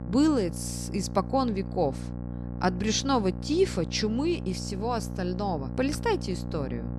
было из испокон веков от брюшного тифа, чумы и всего остального. Полистайте историю,